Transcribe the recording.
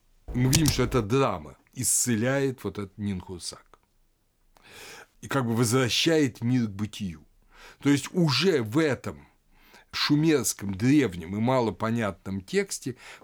мы видим, что это драма, исцеляет вот этот Нинхусак. И как бы возвращает мир к бытию. То есть уже в этом шумерском, древнем и малопонятном тексте